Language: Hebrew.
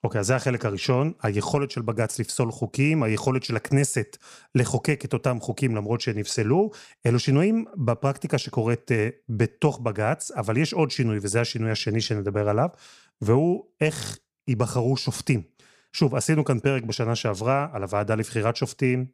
אוקיי, okay, אז זה החלק הראשון, היכולת של בג"ץ לפסול חוקים, היכולת של הכנסת לחוקק את אותם חוקים למרות שהם נפסלו. אלו שינויים בפרקטיקה שקורית בתוך בג"ץ, אבל יש עוד שינוי, וזה השינוי השני שנדבר עליו, והוא איך ייבחרו שופטים. שוב, עשינו כאן פרק בשנה שעברה על הוועדה לבחירת שופטים,